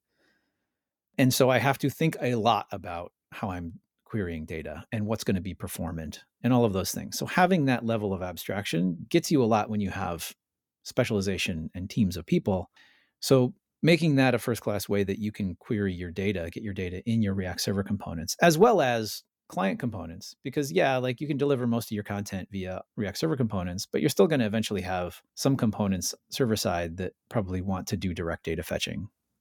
and so I have to think a lot about how I'm querying data and what's going to be performant and all of those things so having that level of abstraction gets you a lot when you have specialization and teams of people so making that a first class way that you can query your data get your data in your react server components as well as client components because yeah like you can deliver most of your content via react server components but you're still going to eventually have some components server side that probably want to do direct data fetching